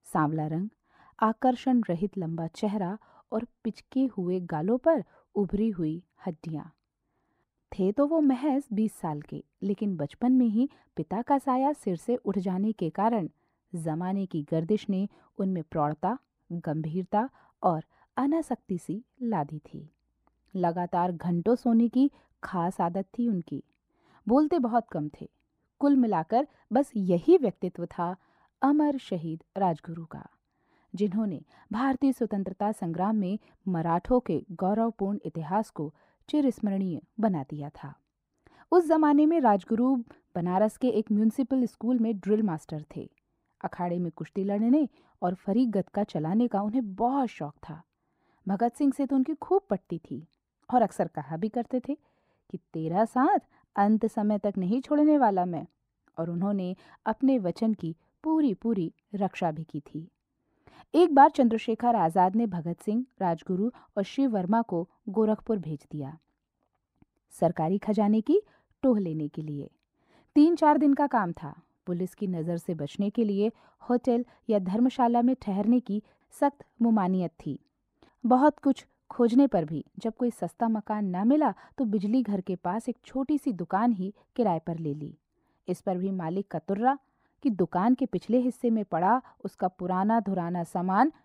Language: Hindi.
सांवला रंग आकर्षण रहित लंबा चेहरा और पिचके हुए गालों पर उभरी हुई हड्डियां थे तो वो महज बीस साल के लेकिन बचपन में ही पिता का साया सिर से उठ जाने के कारण जमाने की गर्दिश ने उनमें प्रौड़ता गंभीरता और अनासक्ति सी लादी थी लगातार घंटों सोने की खास आदत थी उनकी बोलते बहुत कम थे कुल मिलाकर बस यही व्यक्तित्व था अमर शहीद राजगुरु का जिन्होंने भारतीय स्वतंत्रता संग्राम में मराठों के गौरवपूर्ण इतिहास को चिरस्मरणीय बना दिया था उस जमाने में राजगुरु बनारस के एक म्यूनिस्पल स्कूल में ड्रिल मास्टर थे अखाड़े में कुश्ती लड़ने और फरी गदका चलाने का उन्हें बहुत शौक था भगत सिंह से तो उनकी खूब पटती थी और अक्सर कहा भी करते थे कि तेरा साथ अंत समय तक नहीं छोड़ने वाला मैं और उन्होंने अपने वचन की पूरी पूरी रक्षा भी की थी एक बार चंद्रशेखर आजाद ने भगत सिंह राजगुरु और शिव वर्मा को गोरखपुर भेज दिया सरकारी खजाने की टोह लेने के लिए तीन चार दिन का काम था पुलिस की नजर से बचने के लिए होटल या धर्मशाला में ठहरने की सख्त मुमानियत थी बहुत कुछ खोजने पर भी जब कोई सस्ता मकान न मिला तो बिजली घर के पास एक छोटी सी दुकान ही किराए पर ले ली इस पर भी मालिक कतुर्रा कि दुकान के पिछले हिस्से में पड़ा उसका पुराना धुराना सामान